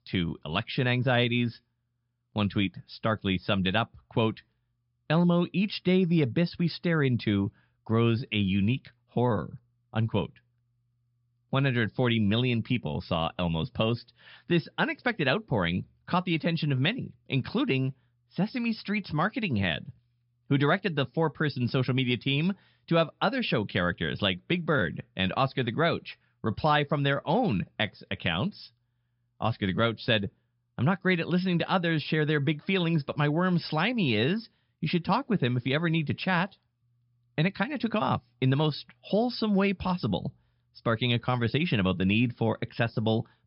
to election anxieties. One tweet starkly summed it up, quote, Elmo, each day the abyss we stare into grows a unique horror, unquote. 140 million people saw Elmo's post. This unexpected outpouring caught the attention of many, including Sesame Street's marketing head, who directed the four person social media team to have other show characters like Big Bird and Oscar the Grouch reply from their own ex accounts. Oscar the Grouch said, I'm not great at listening to others share their big feelings, but my worm Slimy is. You should talk with him if you ever need to chat. And it kind of took off in the most wholesome way possible sparking a conversation about the need for accessible